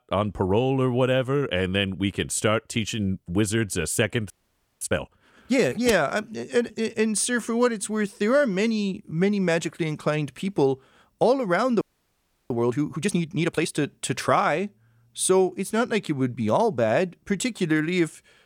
on parole or whatever, and then we can start teaching Wizards a second spell, yeah, yeah. and and, and sir, for what it's worth, there are many, many magically inclined people. All around the world, who who just need need a place to, to try. So it's not like it would be all bad, particularly if